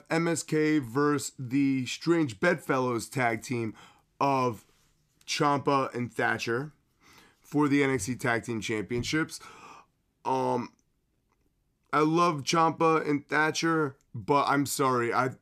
MSK versus the Strange Bedfellows tag team of Champa and Thatcher for the NXT tag team championships. Um, I love Champa and Thatcher, but I'm sorry, I